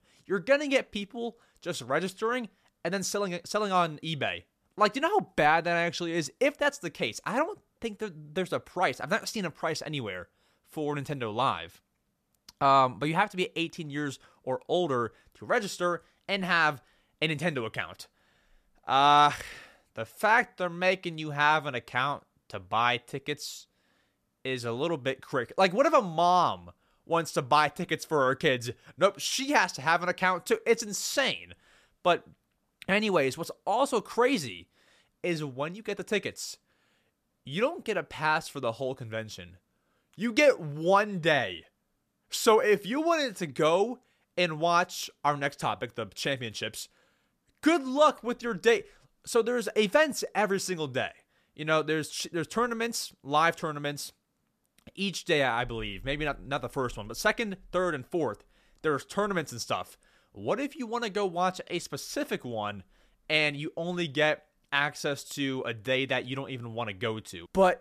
You're gonna get people just registering and then selling selling on eBay. Like, do you know how bad that actually is? If that's the case, I don't think that there's a price. I've not seen a price anywhere for Nintendo Live, um, but you have to be 18 years or older to register and have a Nintendo account. Uh, the fact they're making you have an account. To buy tickets is a little bit quick. Like, what if a mom wants to buy tickets for her kids? Nope, she has to have an account too. It's insane. But, anyways, what's also crazy is when you get the tickets, you don't get a pass for the whole convention, you get one day. So, if you wanted to go and watch our next topic, the championships, good luck with your day. So, there's events every single day. You know there's there's tournaments, live tournaments each day I believe. Maybe not not the first one, but second, third and fourth, there's tournaments and stuff. What if you want to go watch a specific one and you only get access to a day that you don't even want to go to? But